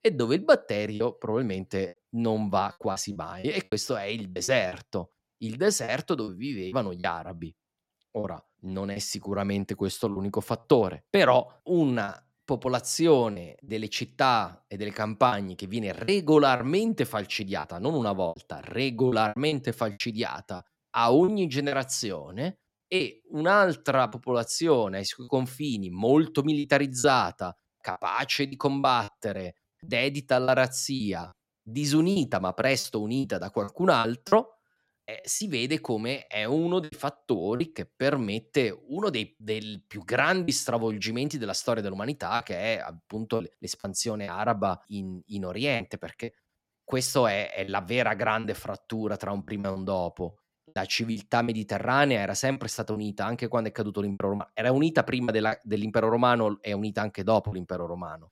e dove il batterio probabilmente non va quasi mai, e questo è il deserto: il deserto dove vivevano gli arabi. Ora, non è sicuramente questo l'unico fattore, però una Popolazione delle città e delle campagne che viene regolarmente falcidiata non una volta regolarmente falcidiata a ogni generazione, e un'altra popolazione ai suoi confini molto militarizzata, capace di combattere, dedita alla razzia, disunita ma presto unita da qualcun altro. Eh, si vede come è uno dei fattori che permette uno dei, dei più grandi stravolgimenti della storia dell'umanità che è appunto l'espansione araba in, in Oriente perché questo è, è la vera grande frattura tra un prima e un dopo la civiltà mediterranea era sempre stata unita anche quando è caduto l'impero romano era unita prima della, dell'impero romano è unita anche dopo l'impero romano